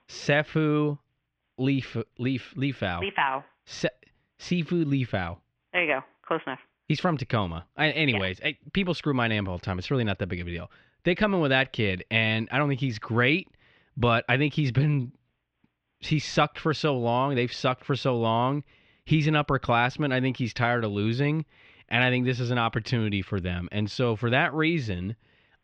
Sefo Leafow. Sefu leafau. Leaf, leafow. leafow. Sefu Leafow. There you go. Close enough. He's from Tacoma. I, anyways, yeah. I, people screw my name all the time. It's really not that big of a deal. They come in with that kid, and I don't think he's great, but I think he's been. He sucked for so long. They've sucked for so long. He's an upperclassman. I think he's tired of losing. And I think this is an opportunity for them. And so, for that reason,